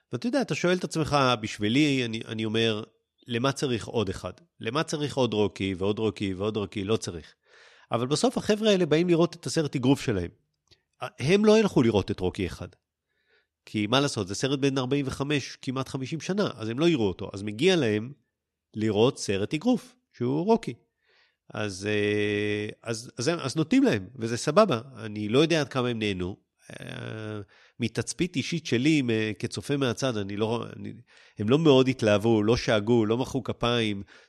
ואתה יודע, אתה שואל את עצמך, בשבילי, אני, אני אומר, למה צריך עוד אחד? למה צריך עוד רוקי ועוד רוקי ועוד רוקי? לא צריך. אבל בסוף החבר'ה האלה באים לראות את הסרט אגרוף שלהם. הם לא ילכו לראות את רוקי אחד, כי מה לעשות, זה סרט בין 45, כמעט 50 שנה, אז הם לא יראו אותו. אז מגיע להם לראות סרט אגרוף, שהוא רוקי. אז, אז, אז, אז נוטים להם, וזה סבבה. אני לא יודע עד כמה הם נהנו. מתצפית אישית שלי, כצופה מהצד, אני לא, אני, הם לא מאוד התלהבו, לא שאגו, לא מחאו כפיים,